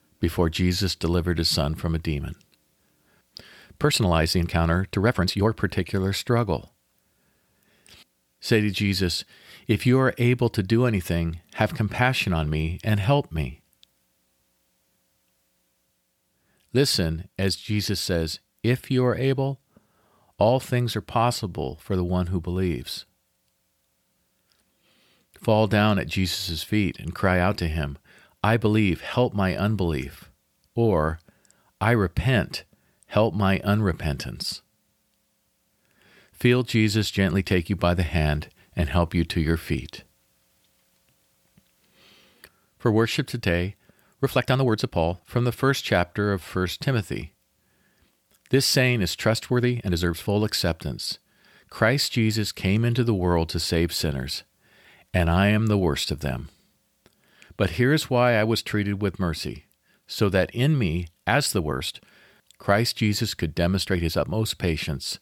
Before Jesus delivered his son from a demon, personalize the encounter to reference your particular struggle. Say to Jesus, If you are able to do anything, have compassion on me and help me. Listen as Jesus says, If you are able, all things are possible for the one who believes. Fall down at Jesus' feet and cry out to him. I believe, help my unbelief. Or, I repent, help my unrepentance. Feel Jesus gently take you by the hand and help you to your feet. For worship today, reflect on the words of Paul from the first chapter of 1 Timothy. This saying is trustworthy and deserves full acceptance Christ Jesus came into the world to save sinners, and I am the worst of them. But here is why I was treated with mercy, so that in me, as the worst, Christ Jesus could demonstrate his utmost patience